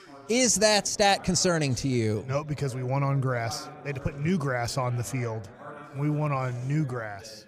Is that stat concerning to you? No, nope, because we won on grass. They had to put new grass on the field. We won on new grass.